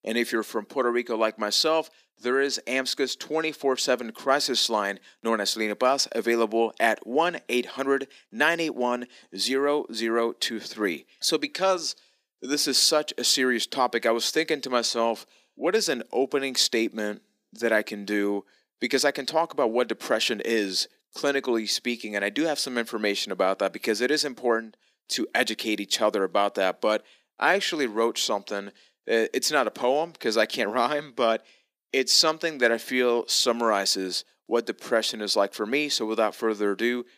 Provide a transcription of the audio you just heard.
And if you're from Puerto Rico, like myself, there is AMSCA's 24 7 crisis line, Nornas Lina Paz, available at 1 800 981 0023. So, because this is such a serious topic, I was thinking to myself, what is an opening statement that I can do? Because I can talk about what depression is, clinically speaking. And I do have some information about that because it is important to educate each other about that. But I actually wrote something. It's not a poem because I can't rhyme, but it's something that I feel summarizes what depression is like for me. So without further ado,